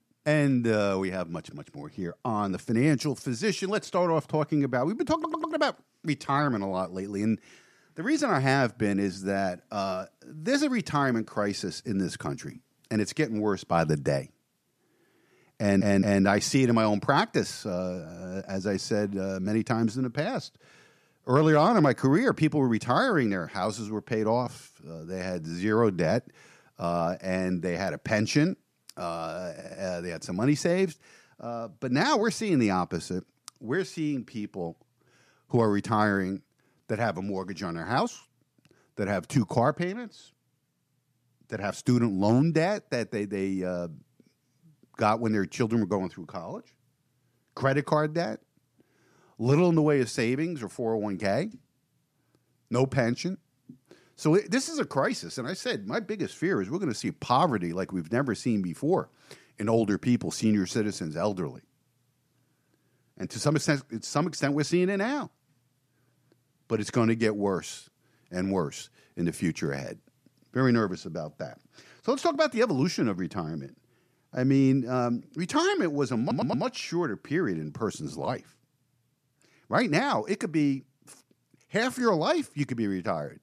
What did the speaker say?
And uh, we have much, much more here on the financial physician. Let's start off talking about. We've been talking about retirement a lot lately. And the reason I have been is that uh, there's a retirement crisis in this country, and it's getting worse by the day. And I see it in my own practice, uh, as I said uh, many times in the past. Earlier on in my career, people were retiring, their houses were paid off, uh, they had zero debt. Uh, and they had a pension. Uh, uh, they had some money saved, uh, but now we're seeing the opposite. We're seeing people who are retiring that have a mortgage on their house, that have two car payments, that have student loan debt that they they uh, got when their children were going through college, credit card debt, little in the way of savings or four hundred one k, no pension. So, this is a crisis. And I said, my biggest fear is we're going to see poverty like we've never seen before in older people, senior citizens, elderly. And to some extent, some extent we're seeing it now. But it's going to get worse and worse in the future ahead. Very nervous about that. So, let's talk about the evolution of retirement. I mean, um, retirement was a much shorter period in a person's life. Right now, it could be half your life you could be retired.